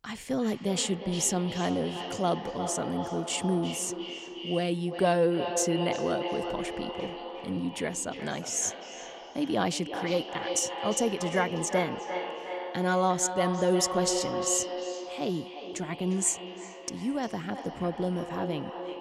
I feel like there should be some kind of club or something called schmooze where you go to network with posh people. And you dress up nice. Maybe I should create that. I'll take it to Dragon's Den and I'll ask them those questions. Hey, dragons, do you ever have the problem of having